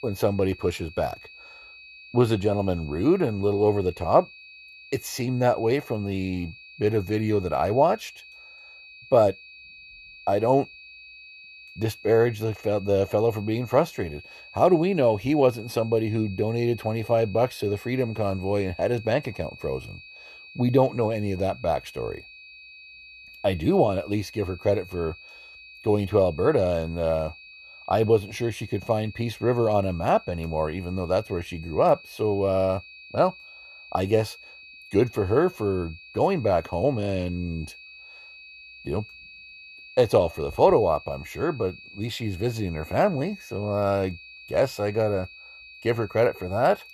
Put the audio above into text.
somebody pushes back. Was the gentleman rude and a little over the top? It seemed that way from the bit of video that I watched, but I don't disparage the, fe- the fellow for being frustrated. How do we know he wasn't somebody who donated 25 bucks to the freedom convoy and had his bank account frozen? We don't know any of that backstory. I do want to at least give her credit for going to Alberta and, uh, I wasn't sure she could find Peace River on a map anymore, even though that's where she grew up. So, uh, well, I guess good for her for going back home. And, you know, it's all for the photo op, I'm sure, but at least she's visiting her family. So I guess I got to give her credit for that.